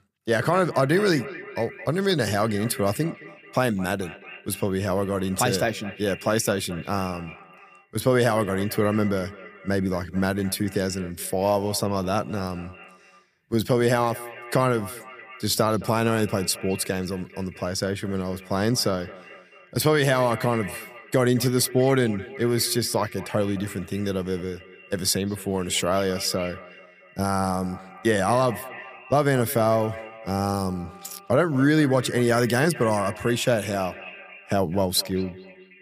yeah, kind of. I do really. I, I don't really know how I get into it. I think playing Madden was probably how I got into PlayStation. It. Yeah, PlayStation um, was probably how I got into it. I remember maybe like Madden two thousand and five or something like that, and um, was probably how I kind of just started playing. I only played sports games on on the PlayStation when I was playing, so that's probably how I kind of got into the sport. And it was just like a totally different thing that I've ever. Ever seen before in Australia, so um, yeah, I love love NFL. Um, I don't really watch any other games, but I appreciate how how well skilled